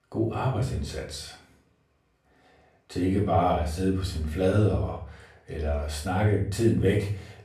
god arbejdsindsats, til ikke bare at sidde på sin flade og eller snakke tiden væk,